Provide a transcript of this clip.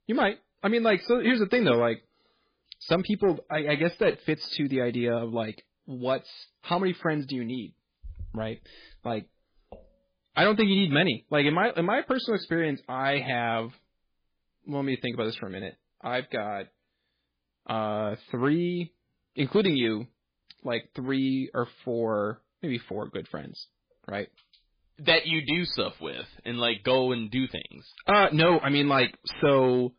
You might. I mean, like, so here's the thing though. Like some people, I, I guess that fits to the idea of like, what's how many friends do you need? Right. Like, I don't think you need many. Like in my, in my personal experience, I have, well, let me think about this for a minute. I've got uh three including you, like three or four, maybe four good friends, right? That you do stuff with and like go and do things. Uh no, I mean like so